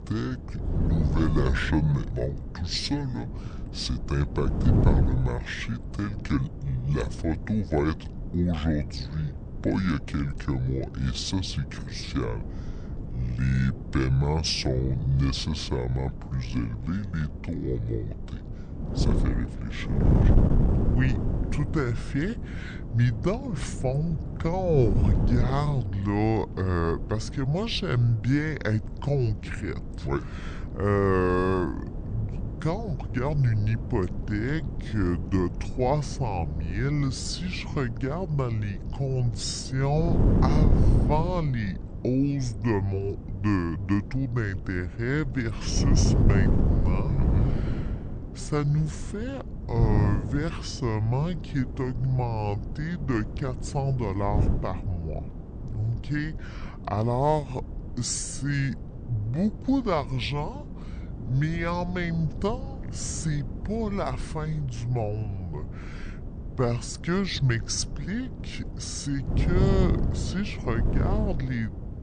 nouvel achat. Mais de... bon, tout ça, là, c'est impacté par le marché tel que la photo va être aujourd'hui, pas il y a quelques mois. Et ça, c'est crucial. Les paiements sont nécessairement plus élevés. Les taux ont monté. Ça fait réfléchir les gens. Oui, tout à fait. Mais dans le fond, quand on regarde là... Euh, parce que moi, j'aime bien être concrète. Oui. Euh, quand on regarde une hypothèque de 300 000, si je regarde dans les conditions avant les hausses de, mon, de, de taux d'intérêt versus maintenant, mm-hmm. ça nous fait un versement qui est augmenté de 400 par mois. Okay? Alors, c'est beaucoup d'argent, mais en même temps, c'est pas la fin du monde. Parce que je m'explique, c'est que si je regarde les,